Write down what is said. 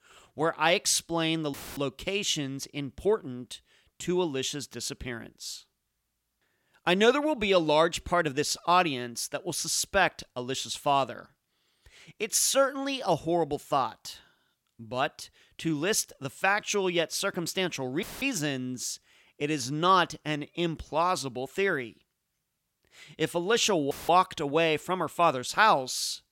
where I explain the locations important to Alicia's disappearance. I know there will be a large part of this audience that will suspect Alicia's father. It's certainly a horrible thought, but to list the factual yet circumstantial reasons, it is not an implausible theory. If Alicia walked away from her father's house,